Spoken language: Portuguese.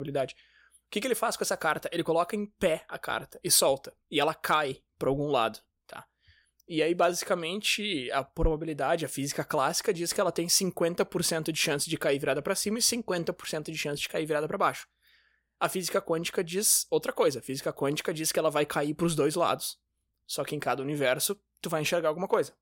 O que, que ele faz com essa carta? Ele coloca em pé a carta e solta. E ela cai para algum lado. tá? E aí, basicamente, a probabilidade, a física clássica, diz que ela tem 50% de chance de cair virada para cima e 50% de chance de cair virada para baixo. A física quântica diz outra coisa. A física quântica diz que ela vai cair para os dois lados. Só que em cada universo, tu vai enxergar alguma coisa.